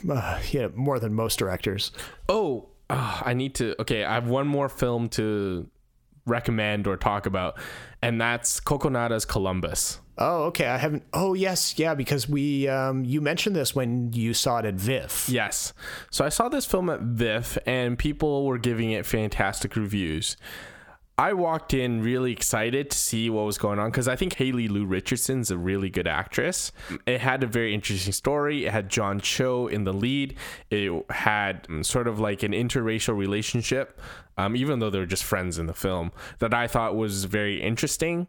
uh, you know, more than most directors. Oh, uh, I need to, okay, I have one more film to recommend or talk about, and that's Coconata's Columbus. Oh, okay, I haven't, oh, yes, yeah, because we, um, you mentioned this when you saw it at VIF. Yes, so I saw this film at VIF, and people were giving it fantastic reviews. I walked in really excited to see what was going on because I think Haley Lou Richardson is a really good actress. It had a very interesting story. It had John Cho in the lead. It had sort of like an interracial relationship, um, even though they were just friends in the film. That I thought was very interesting.